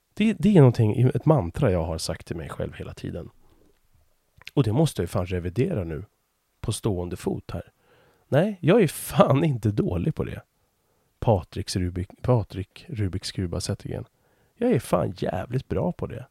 Det, det är någonting, ett mantra jag har sagt till mig själv hela tiden. Och det måste jag ju fan revidera nu, på stående fot här. Nej, jag är fan inte dålig på det. Patrik Rubik, Patrik Rubik Skruba Jag är fan jävligt bra på det.